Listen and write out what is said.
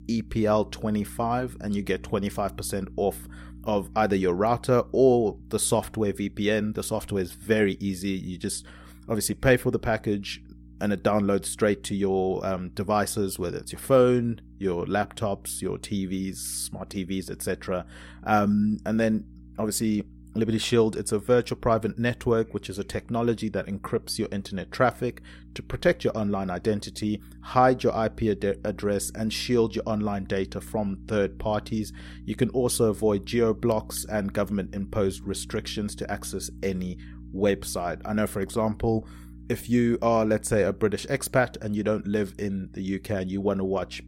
epl25 and you get 25% off of either your router or the software vpn the software is very easy you just obviously pay for the package and it downloads straight to your um, devices, whether it's your phone, your laptops, your tvs, smart tvs, etc. Um, and then, obviously, liberty shield, it's a virtual private network, which is a technology that encrypts your internet traffic to protect your online identity, hide your ip ad- address, and shield your online data from third parties. you can also avoid geo-blocks and government-imposed restrictions to access any website. i know, for example, if you are, let's say, a British expat and you don't live in the UK and you want to watch